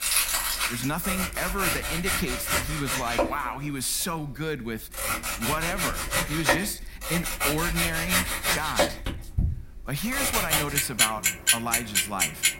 There's nothing ever that indicates that he was like wow, he was so good with whatever. He was just an ordinary guy. But here's what I notice about Elijah's life.